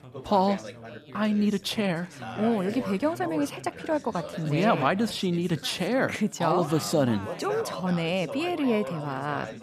Paul I need a chair. 오 여기 배경 설명이 살짝 필요할 것 같은데. Well, yeah, why does she need a chair? 그죠? All of a sudden. 좀 전에 비에르의 대화,